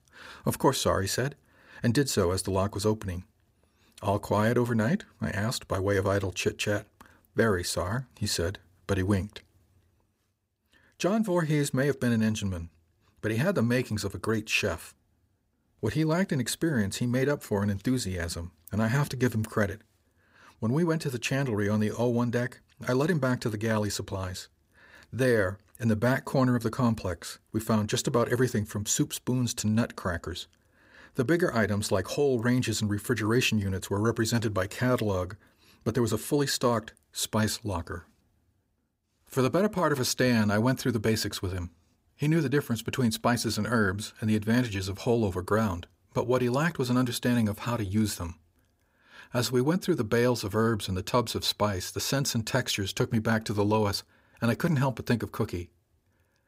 Of course, sir, he said, and did so as the lock was opening. All quiet overnight, I asked, by way of idle chit chat. Very, sir, he said, but he winked. John Voorhees may have been an engineman. But he had the makings of a great chef. What he lacked in experience, he made up for in enthusiasm, and I have to give him credit. When we went to the chandlery on the O1 deck, I led him back to the galley supplies. There, in the back corner of the complex, we found just about everything from soup spoons to nutcrackers. The bigger items, like whole ranges and refrigeration units, were represented by catalog, but there was a fully stocked spice locker. For the better part of a stand, I went through the basics with him. He knew the difference between spices and herbs and the advantages of whole over ground, but what he lacked was an understanding of how to use them. As we went through the bales of herbs and the tubs of spice, the scents and textures took me back to the lowest, and I couldn't help but think of cookie.